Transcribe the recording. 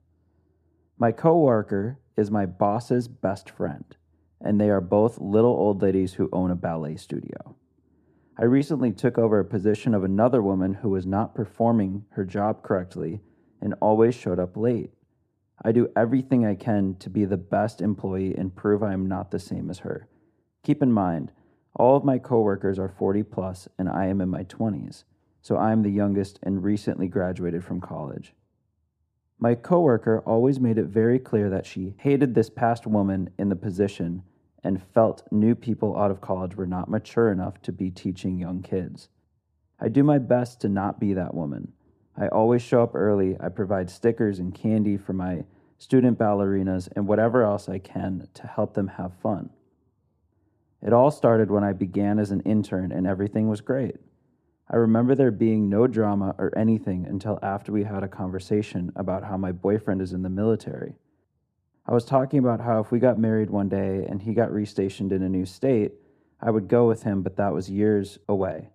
My coworker is my boss's best friend, and they are both little old ladies who own a ballet studio. I recently took over a position of another woman who was not performing her job correctly and always showed up late. I do everything i can to be the best employee and prove i'm not the same as her. Keep in mind, all of my coworkers are 40 plus and I am in my 20s, so I am the youngest and recently graduated from college. My coworker always made it very clear that she hated this past woman in the position and felt new people out of college were not mature enough to be teaching young kids. I do my best to not be that woman. I always show up early, I provide stickers and candy for my student ballerinas and whatever else I can to help them have fun. It all started when I began as an intern and everything was great. I remember there being no drama or anything until after we had a conversation about how my boyfriend is in the military. I was talking about how if we got married one day and he got restationed in a new state, I would go with him, but that was years away.